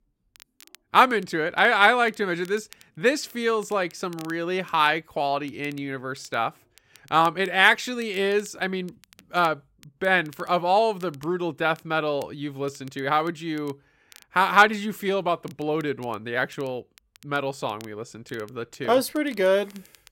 I'm into it. I I like to imagine this this feels like some really high quality in universe stuff. Um, it actually is. I mean, uh, Ben, for of all of the brutal death metal you've listened to, how would you, how how did you feel about the bloated one, the actual? Metal song we listened to of the two. That was pretty good.